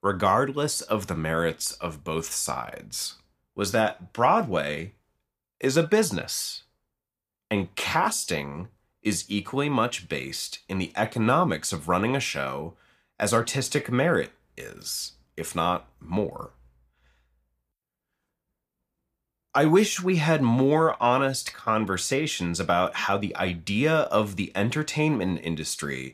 regardless of the merits of both sides, was that Broadway is a business, and casting is equally much based in the economics of running a show as artistic merit is, if not more. I wish we had more honest conversations about how the idea of the entertainment industry